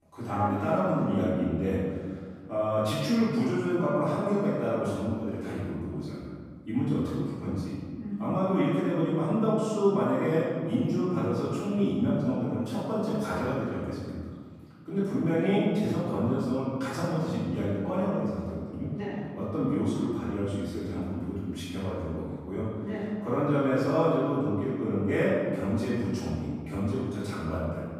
그다음에 이제 따라붙는 이야기인데 아 어, 지출 구조조정 갖고는 한계가 있다라고 전문가들이 다 입을 모으잖아요 이 문제 어떻게 풀건지 음. 아마도 이렇게 돼버리면 한덕수 만약에 인준 받아서 총리 임명장을 받으면 첫 번째 과제가 되지 않겠습니까? 근데 분명히 재정 건전성을 가장 먼저 지금 이야기를 꺼내버린 상태거든요. 네. 어떤 묘수를 발휘할 수 있을지 한번좀이것도좀 지켜봐야 되는 거겠고요. 네. 그런 점에서 이제 또 눈길을 끄는 게 경제부총리, 경제부처 장관들